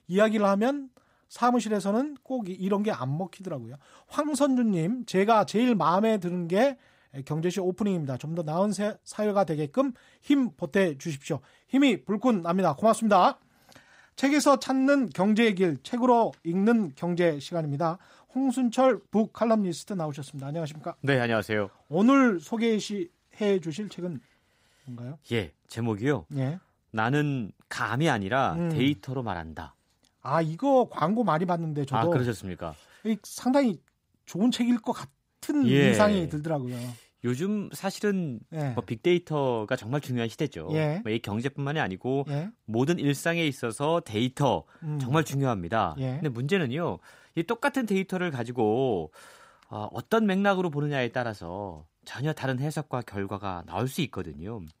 이야기를 하면 사무실에서는 꼭 이런 게안 먹히더라고요. 황 선주님, 제가 제일 마음에 드는 게 경제 시 오프닝입니다. 좀더 나은 사회가 되게끔 힘 보태주십시오. 힘이 불끈 납니다. 고맙습니다. 책에서 찾는 경제의 길 책으로 읽는 경제 시간입니다. 홍순철 북칼럼니스트 나오셨습니다. 안녕하십니까? 네, 안녕하세요. 오늘 소개해 주실 책은 뭔가요? 예, 제목이요. 예. 나는 감이 아니라 음. 데이터로 말한다. 아, 이거 광고 많이 봤는데 저도. 아, 그러셨습니까? 상당히 좋은 책일 것 같은 인상이 예. 들더라고요. 요즘 사실은 예. 뭐 빅데이터가 정말 중요한 시대죠 예. 뭐이 경제뿐만이 아니고 예. 모든 일상에 있어서 데이터 정말 음. 중요합니다 예. 근데 문제는요 이 똑같은 데이터를 가지고 어~ 어떤 맥락으로 보느냐에 따라서 전혀 다른 해석과 결과가 나올 수 있거든요